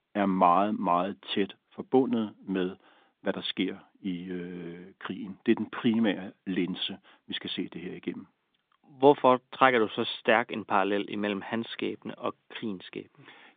er meget, meget tæt forbundet med, hvad der sker i øh, krigen. Det er den primære linse, vi skal se det her igennem. Hvorfor trækker du så stærkt en parallel imellem hans skæbne og krigens skæbne?